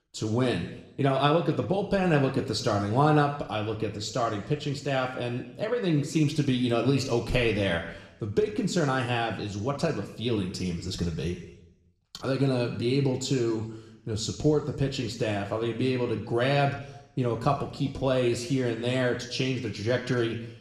to win. You know, I look at the bullpen, I look at the starting lineup, I look at the starting pitching staff, and everything seems to be, you know, at least okay there. The big concern I have is what type of fielding team is this going to be? Are they going to be able to, you know, support the pitching staff? Are they going to be able to grab, you know, a couple key plays here and there to change the trajectory